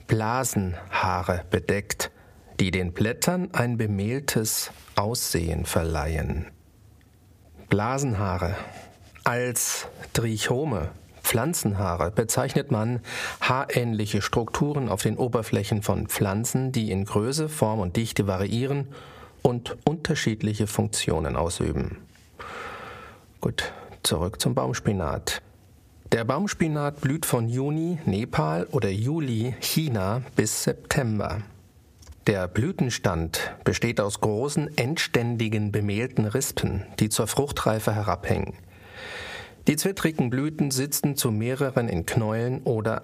Blasenhaare bedeckt, die den Blättern ein bemehltes Aussehen verleihen. Blasenhaare. Als Trichome, Pflanzenhaare, bezeichnet man haarähnliche Strukturen auf den Oberflächen von Pflanzen, die in Größe, Form und Dichte variieren und unterschiedliche Funktionen ausüben. Gut, zurück zum Baumspinat. Der Baumspinat blüht von Juni, Nepal oder Juli, China bis September. Der Blütenstand besteht aus großen, endständigen, bemehlten Rispen, die zur Fruchtreife herabhängen. Die zwittrigen Blüten sitzen zu mehreren in Knäulen oder